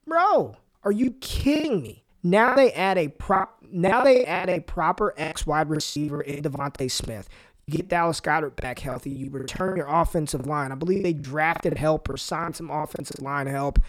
Bro, are you kidding me? Now they add a prop. Now they add a proper x wide receiver in Devontae Smith. You get Dallas Goddard back healthy. You return your offensive line. I believe they drafted help or signed some offensive line help.